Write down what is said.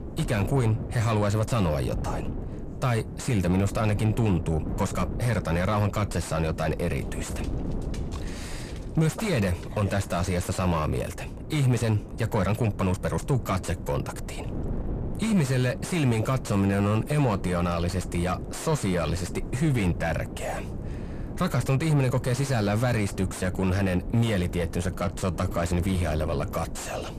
Ikään kuin he haluaisivat sanoa jotain. Tai siltä minusta ainakin tuntuu, koska hertan ja rauhan katsessa on jotain erityistä. Myös tiede on tästä asiasta samaa mieltä. Ihmisen ja koiran kumppanuus perustuu katsekontaktiin. Ihmiselle silmiin katsominen on emotionaalisesti ja sosiaalisesti hyvin tärkeää. Rakastunut ihminen kokee sisällään väristyksiä, kun hänen mielitiettynsä katsoo takaisin vihailevalla katsella.